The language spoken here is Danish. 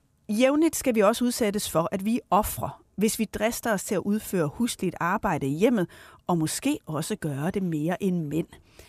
Jævnligt skal vi også udsættes for, at vi er ofre, hvis vi drister os til at udføre husligt arbejde i hjemmet, og måske også gøre det mere end mænd.